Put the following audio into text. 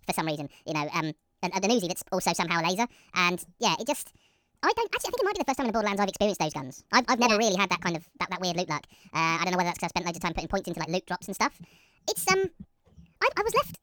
for some reason. You know, um a, a an Uzi that's also somehow a laser, and yeah, it just—I don't actually. I think it might be the first time in a Borderlands I've experienced those guns. I've—I've I've never yeah. really had that kind of that that weird loot luck. Uh I don't know whether that's because I've spent loads of time putting points into like loot drops and stuff. It's um, I I was left.